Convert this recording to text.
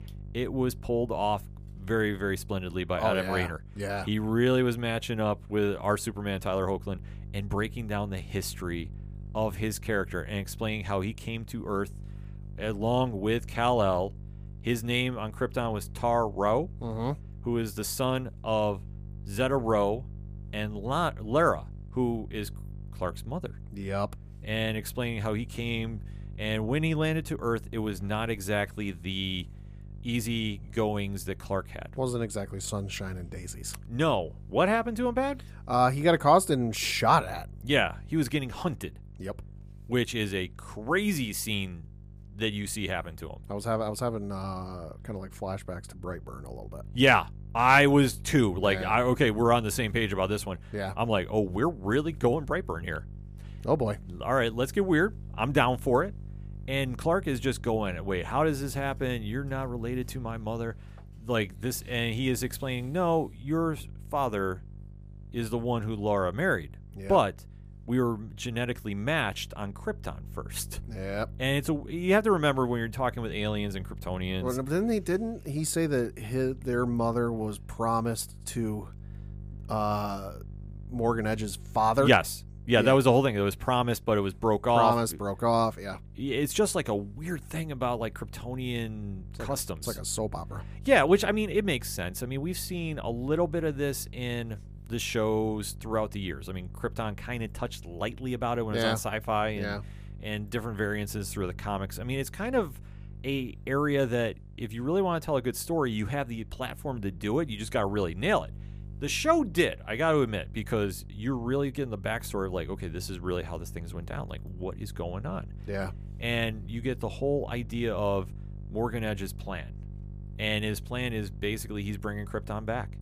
it was pulled off very, very splendidly by oh, Adam yeah. Rayner. Yeah, he really was matching up with our Superman, Tyler hoakland and breaking down the history of his character and explaining how he came to Earth along with Kal El. His name on Krypton was Tar Row, mm-hmm. who is the son of Zeta Rowe and Lot, Lara, who is Clark's mother. Yep. And explaining how he came and when he landed to Earth, it was not exactly the easy goings that Clark had. Wasn't exactly sunshine and daisies. No. What happened to him, Pat? Uh, he got accosted and shot at. Yeah, he was getting hunted. Yep. Which is a crazy scene that you see happen to him. I was having I was having uh kind of like flashbacks to Brightburn a little bit. Yeah. I was too like yeah. I, okay, we're on the same page about this one. Yeah. I'm like, oh, we're really going Brightburn here. Oh boy. All right, let's get weird. I'm down for it. And Clark is just going Wait, how does this happen? You're not related to my mother. Like this and he is explaining, no, your father is the one who Laura married. Yeah. But we were genetically matched on Krypton first. Yeah, and it's a, you have to remember when you're talking with aliens and Kryptonians. Well, then they didn't. He say that his, their mother was promised to uh, Morgan Edge's father. Yes, yeah, yeah, that was the whole thing. It was promised, but it was broke Promise off. Promised, broke off. Yeah, it's just like a weird thing about like Kryptonian it's customs. Like a, it's Like a soap opera. Yeah, which I mean, it makes sense. I mean, we've seen a little bit of this in the shows throughout the years. I mean Krypton kind of touched lightly about it when yeah. it's on sci-fi and yeah. and different variances through the comics. I mean it's kind of a area that if you really want to tell a good story, you have the platform to do it. You just got to really nail it. The show did, I got to admit, because you're really getting the backstory of like okay, this is really how this thing's went down. Like what is going on? Yeah. And you get the whole idea of Morgan Edge's plan and his plan is basically he's bringing krypton back